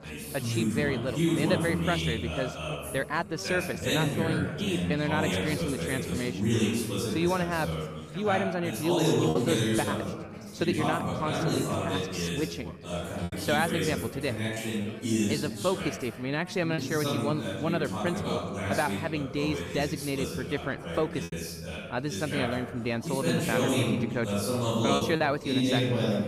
achieve very little. They end up very frustrated because they're at the surface, they're not going deep, and they're not experiencing the transformations. So, you want to have few items on your to do list and you want those batched so that you're not constantly task switching. So, as an example, today is a focus day for me. And actually, I'm going to share with you one, one other principle about having days designated for different focuses. Uh, this is something I learned from Dan Sullivan, the founder of Strategic Coach but I'll share that with you in a second.